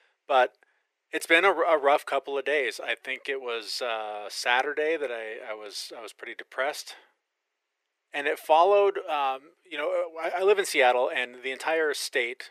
but it's been a, a rough couple of days. I think it was uh, Saturday that I I was I was pretty depressed. And it followed. Um, you know, I, I live in Seattle, and the entire state